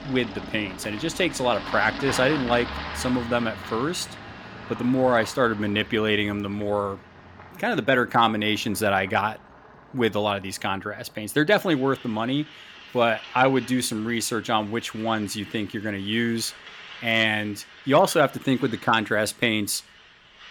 with the paints and it just takes a lot of practice i didn't like some of them at first but the more i started manipulating them the more kind of the better combinations that i got with a lot of these contrast paints they're definitely worth the money but i would do some research on which ones you think you're going to use and you also have to think with the contrast paints